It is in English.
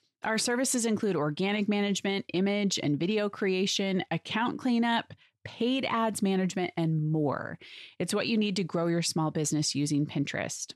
Our services include organic management, image and video creation, account cleanup. Paid ads management and more. It's what you need to grow your small business using Pinterest.